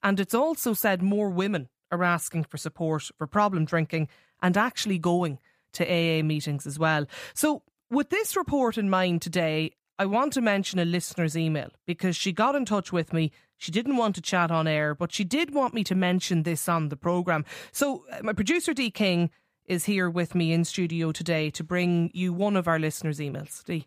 And it's also said more women are asking for support for problem drinking. And actually, going to AA meetings as well. So, with this report in mind today, I want to mention a listener's email because she got in touch with me. She didn't want to chat on air, but she did want me to mention this on the programme. So, my producer, Dee King, is here with me in studio today to bring you one of our listener's emails. Dee.